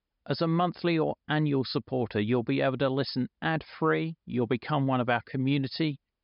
as a monthly or annual supporter you'll be able to listen ad-free you'll become one of our community